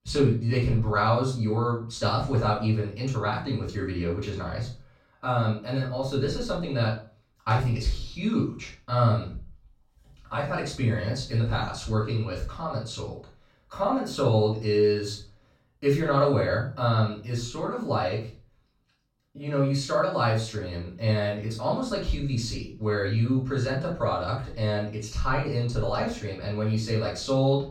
So they can browse your stuff without even interacting with your video, which is nice. Um, and then also, this is something that I think is huge. Um, I've had experience in the past working with comments sold. Comment sold is, if you're not aware, um, is sort of like, you know, you start a live stream and it's almost like QVC where you present a product and it's tied into the live stream. And when you say like sold.